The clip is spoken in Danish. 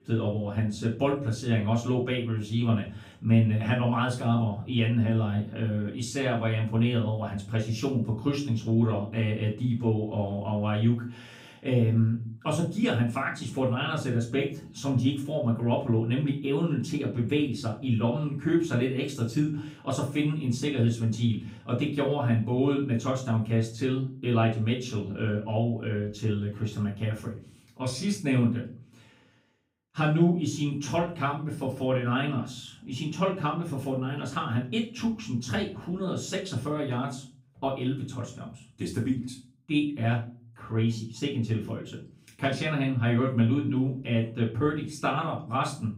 og hvor hans boldplacering også lå bag ved receiverne. Men øh, han var meget skarper i anden halvleg. Øh, især hvor jeg imponeret over hans præcision på krydsningsruter af, af Debo og, og Ayuk. Øhm, og så giver han faktisk for ers et aspekt, som de ikke får med Garoppolo, nemlig evnen til at bevæge sig i lommen, købe sig lidt ekstra tid, og så finde en sikkerhedsventil. Og det gjorde han både med touchdown-kast til Elijah Mitchell øh, og øh, til Christian McCaffrey. Og sidst nævnte, har nu i sine 12 kampe for 49ers, i sine 12 kampe for 49ers, har han 1.346 yards og 11 touchdowns. Det er stabilt. Det er crazy. Sikke en tilføjelse. Carl han har hørt meldt ud nu, at Purdy starter resten